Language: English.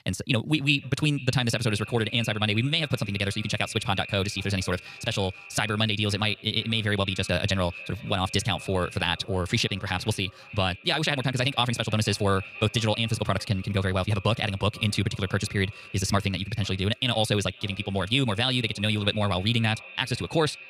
and so, you know we we between the time this episode is recorded and cyber monday we may have put something together so you can check out switchpod.co to see if there's any sort of special cyber monday deals it might it may very well be just a, a general sort of one-off discount for for that or free shipping perhaps we'll see but yeah i wish i had more time because i think offering special bonuses for both digital and physical products can can go very well if you have a book adding a book into a particular purchase period is a smart thing that you could potentially do and anna also is like giving people more of you more value they get to know you a little bit more while reading that access to a course